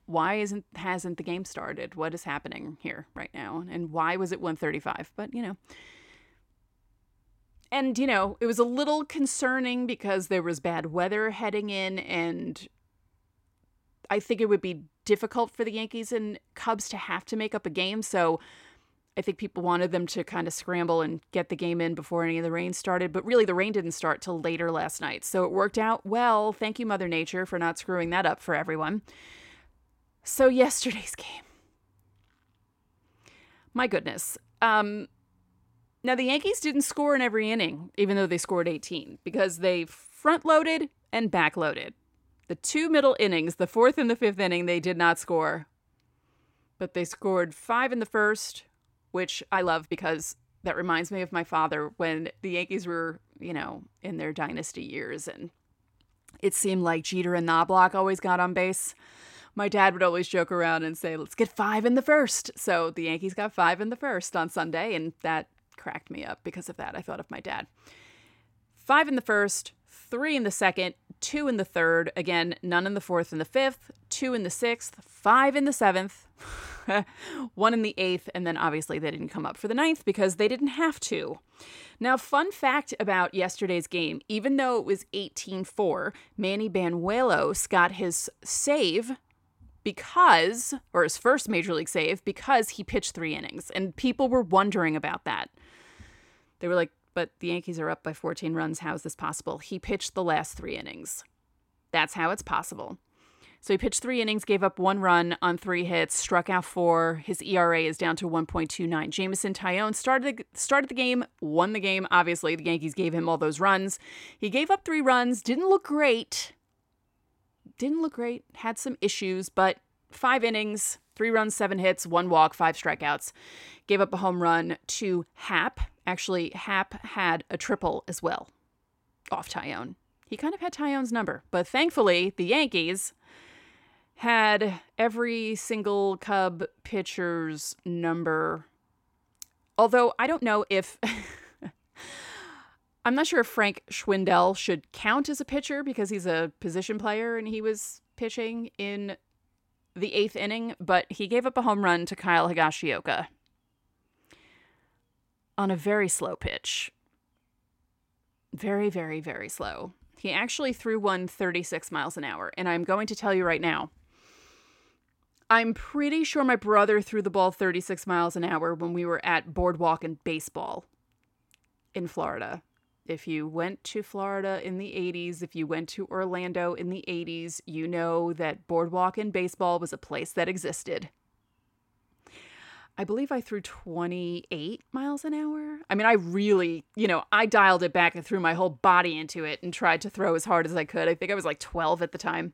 why isn't hasn't the game started what is happening here right now and why was it 135 but you know and you know it was a little concerning because there was bad weather heading in and i think it would be difficult for the yankees and cubs to have to make up a game so i think people wanted them to kind of scramble and get the game in before any of the rain started but really the rain didn't start till later last night so it worked out well thank you mother nature for not screwing that up for everyone so yesterday's game my goodness um, now the yankees didn't score in every inning even though they scored 18 because they front loaded and back loaded the two middle innings the fourth and the fifth inning they did not score but they scored five in the first which I love because that reminds me of my father when the Yankees were, you know, in their dynasty years and it seemed like Jeter and Knobloch always got on base. My dad would always joke around and say, let's get five in the first. So the Yankees got five in the first on Sunday and that cracked me up because of that. I thought of my dad. Five in the first, three in the second, two in the third, again, none in the fourth and the fifth. Two in the sixth, five in the seventh, one in the eighth, and then obviously they didn't come up for the ninth because they didn't have to. Now, fun fact about yesterday's game even though it was 18 4, Manny Banuelos got his save because, or his first major league save, because he pitched three innings. And people were wondering about that. They were like, but the Yankees are up by 14 runs. How is this possible? He pitched the last three innings. That's how it's possible. So he pitched three innings, gave up one run on three hits, struck out four. His ERA is down to 1.29. Jameson Tyone started, started the game, won the game. Obviously, the Yankees gave him all those runs. He gave up three runs, didn't look great. Didn't look great, had some issues, but five innings, three runs, seven hits, one walk, five strikeouts. Gave up a home run to Hap. Actually, Hap had a triple as well off Tyone. He kind of had Tyone's number, but thankfully, the Yankees. Had every single Cub pitcher's number. Although I don't know if. I'm not sure if Frank Schwindel should count as a pitcher because he's a position player and he was pitching in the eighth inning, but he gave up a home run to Kyle Higashioka on a very slow pitch. Very, very, very slow. He actually threw one 36 miles an hour. And I'm going to tell you right now, I'm pretty sure my brother threw the ball 36 miles an hour when we were at Boardwalk and Baseball in Florida. If you went to Florida in the 80s, if you went to Orlando in the 80s, you know that Boardwalk and Baseball was a place that existed. I believe I threw 28 miles an hour. I mean, I really, you know, I dialed it back and threw my whole body into it and tried to throw as hard as I could. I think I was like 12 at the time.